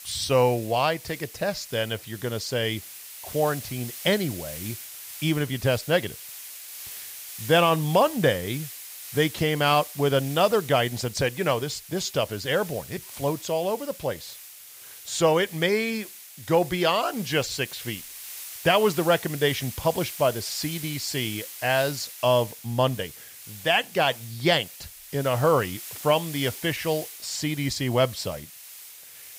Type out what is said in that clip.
so why take a test then if you're going to say quarantine anyway, even if you test negative? Then on Monday, they came out with another guidance that said, you know, this this stuff is airborne; it floats all over the place, so it may go beyond just six feet. That was the recommendation published by the CDC as of Monday. That got yanked in a hurry from the official CDC website,